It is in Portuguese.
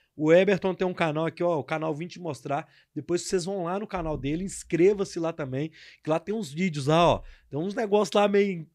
O Eberton tem um canal aqui, ó, o canal vim te mostrar, depois vocês vão lá no canal dele, inscreva-se lá também, que lá tem uns vídeos, lá, ó, tem uns negócios lá